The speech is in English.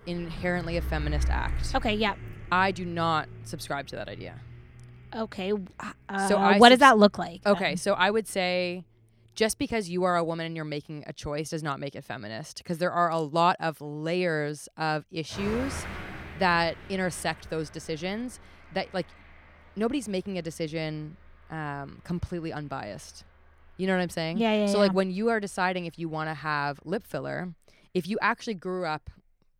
inherently a feminist act. Okay, yeah, I do not subscribe to that idea. okay. Uh, so uh, I su- what does that look like? Okay, then? so I would say, just because you are a woman and you're making a choice does not make it feminist because there are a lot of layers of issues that intersect those decisions that like nobody's making a decision um, completely unbiased. You know what I'm saying? Yeah. yeah so like yeah. when you are deciding if you want to have lip filler, if you actually grew up